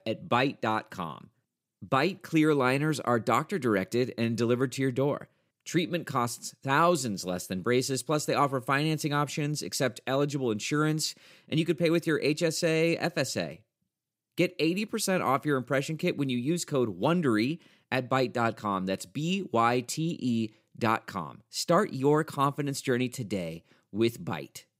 at bite.com. Bite clear liners are doctor directed and delivered to your door. Treatment costs thousands less than braces, plus, they offer financing options, accept eligible insurance, and you could pay with your HSA, FSA. Get 80% off your impression kit when you use code WONDERY at That's BYTE.com. That's B Y T E.com. Start your confidence journey today with BYTE.